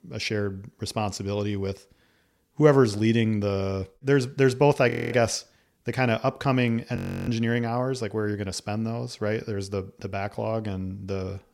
a shared responsibility with whoever's leading the there's there's both, I guess, the kind of upcoming engineering hours, like where you're gonna spend those, right? There's the the backlog and the